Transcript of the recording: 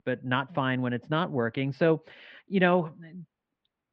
but not fine when it's not working. So, you know.